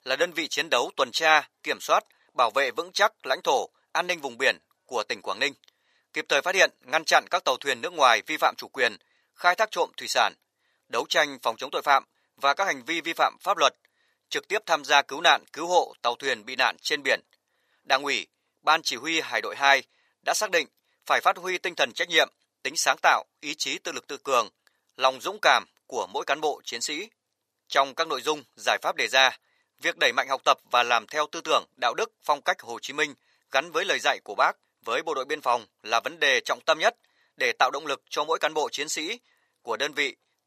là đơn vị chiến đấu tuần tra, kiểm soát, bảo vệ vững chắc lãnh thổ, an ninh vùng biển của tỉnh Quảng Ninh. Kịp thời phát hiện, ngăn chặn các tàu thuyền nước ngoài vi phạm chủ quyền, khai thác trộm thủy sản, đấu tranh phòng chống tội phạm và các hành vi vi phạm pháp luật, trực tiếp tham gia cứu nạn, cứu hộ tàu thuyền bị nạn trên biển. Đảng ủy, ban chỉ huy Hải đội 2 đã xác định phải phát huy tinh thần trách nhiệm, tính sáng tạo, ý chí tự lực tự cường, lòng dũng cảm của mỗi cán bộ chiến sĩ. Trong các nội dung giải pháp đề ra, việc đẩy mạnh học tập và làm theo tư tưởng, đạo đức, phong cách Hồ Chí Minh gắn với lời dạy của Bác với bộ đội biên phòng là vấn đề trọng tâm nhất để tạo động lực cho mỗi cán bộ chiến sĩ của đơn vị